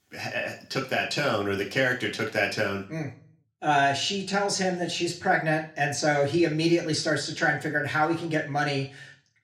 took that tone, or the character took that tone. Mm. Uh, she tells him that she's pregnant, and so he immediately starts to try and figure out how he can get money